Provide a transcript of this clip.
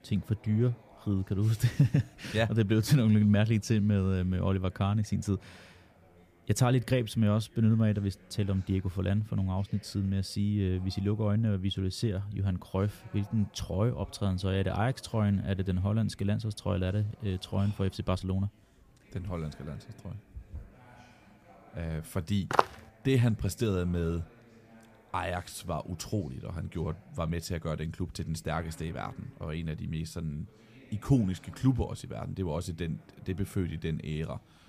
ting for dyre, kan du huske det? ja. og det blev til nogle mærkelige ting med, uh, med Oliver Kahn i sin tid. Jeg tager lidt greb, som jeg også benytter mig af, da vi talte om Diego Forlan for nogle afsnit siden, med at sige, hvis I lukker øjnene og visualiserer Johan Krøf, hvilken trøje optræder han? så er? det Ajax-trøjen? Er det den hollandske landsholdstrøje, eller er det trøjen for FC Barcelona? Den hollandske landsholdstrøje. Uh, fordi det, han præsterede med Ajax, var utroligt, og han gjorde, var med til at gøre den klub til den stærkeste i verden, og en af de mest sådan, ikoniske klubber også i verden. Det var også den, det befød, i den æra.